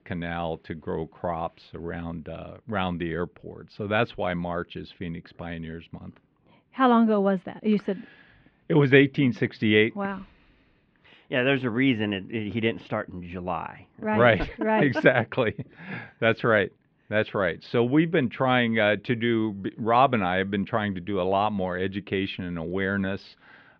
canal to grow crops around uh, around the airport. So that's why March is Phoenix Pioneers Month. How long ago was that? You said it was 1868. Wow. Yeah, there's a reason it, it, he didn't start in July. Right. Right. right. Exactly. that's right. That's right. So we've been trying uh, to do Rob and I have been trying to do a lot more education and awareness